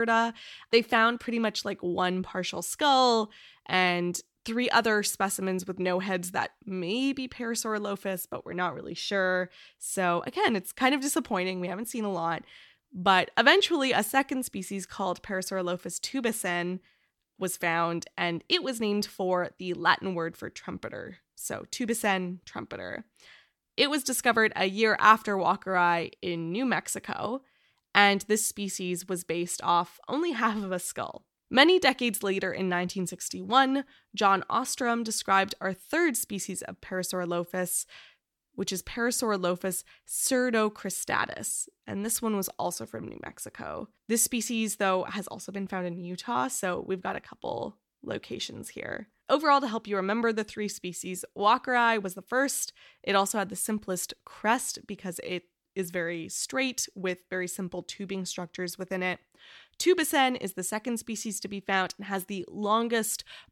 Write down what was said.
They found pretty much like one partial skull and three other specimens with no heads that may be Parasaurolophus, but we're not really sure. So, again, it's kind of disappointing. We haven't seen a lot. But eventually, a second species called Parasaurolophus tubicen was found and it was named for the Latin word for trumpeter. So, tubicen, trumpeter. It was discovered a year after Walkeri in New Mexico, and this species was based off only half of a skull. Many decades later, in 1961, John Ostrom described our third species of Parasaurolophus, which is Parasaurolophus surdocrustatus, and this one was also from New Mexico. This species, though, has also been found in Utah, so we've got a couple locations here. Overall, to help you remember the three species, walkeri was the first. It also had the simplest crest because it is very straight with very simple tubing structures within it. Tubicen is the second species to be found and has the longest,